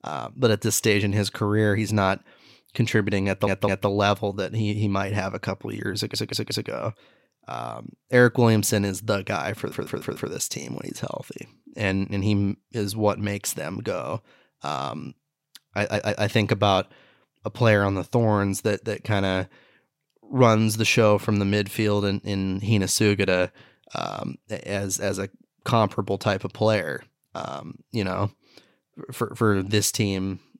but at this stage in his career he's not contributing at the level that he, he might have a couple years ago um, Eric Williamson is the guy for this team when he's healthy and, and he m- is what makes them go. Um, I, I think about a player on the thorns that, that kind of runs the show from the midfield in, in Hina Sugata um, as, as a comparable type of player, um, you know, for, for this team,